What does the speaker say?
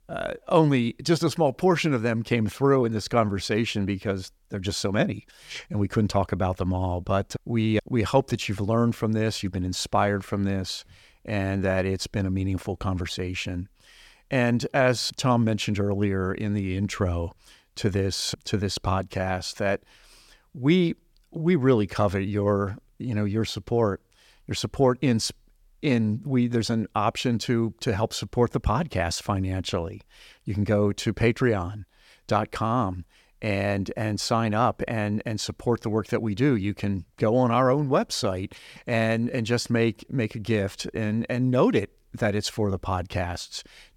uh, only just a small portion of them came through in this conversation because they're just so many and we couldn't talk about them all but we we hope that you've learned from this you've been inspired from this and that it's been a meaningful conversation and as Tom mentioned earlier in the intro to this to this podcast that we, we really covet your you know your support your support in, in we, there's an option to to help support the podcast financially. You can go to patreon.com and and sign up and, and support the work that we do. You can go on our own website and, and just make make a gift and, and note it that it's for the podcasts